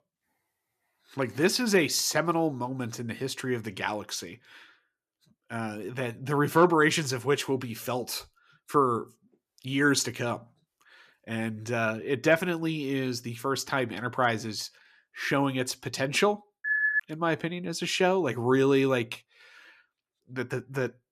Like, this is a seminal moment in the history of the galaxy, uh, that the reverberations of which will be felt for years to come. And uh, it definitely is the first time Enterprise is showing its potential, in my opinion, as a show. Like, really, like. That, that, that